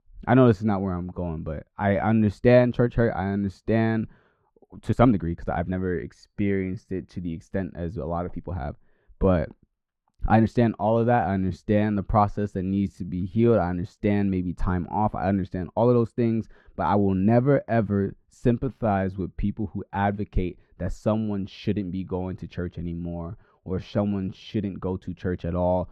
I know this is not where I'm going, but I understand church hurt. I understand to some degree because I've never experienced it to the extent as a lot of people have. But. I understand all of that. I understand the process that needs to be healed. I understand maybe time off. I understand all of those things. But I will never ever sympathize with people who advocate that someone shouldn't be going to church anymore, or someone shouldn't go to church at all,